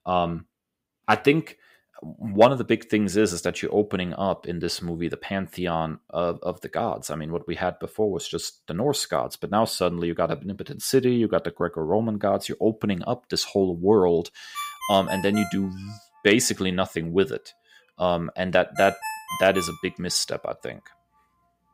Um, I think one of the big things is is that you're opening up in this movie the pantheon of, of the gods. I mean, what we had before was just the Norse gods, but now suddenly you got a omnipotent city, you got the Greco-Roman gods. You're opening up this whole world, um, and then you do basically nothing with it, um, and that that that is a big misstep, I think.